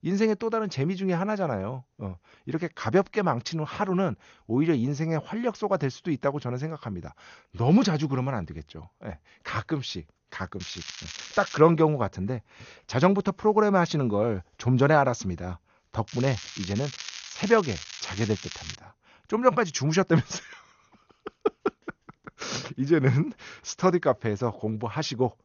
인생의 또 다른 재미 중에 하나잖아요. 이렇게 가볍게 망치는 하루는 오히려 인생의 활력소가 될 수도 있다고 저는 생각합니다. 너무 자주 그러면 안 되겠죠. 가끔씩, 가끔씩. 딱 그런 경우 같은데 자정부터 프로그램 하시는 걸좀 전에 알았습니다. 덕분에 이제는 새벽에 자게 될듯 합니다. 좀 전까지 주무셨다면서요? 이제는 스터디 카페에서 공부하시고